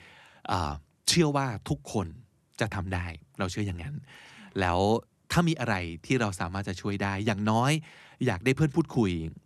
่เชื่อว่าทุกคนจะทำได้เราเชื่ออย่างนั้นแล้ว Help, like little, speak, to,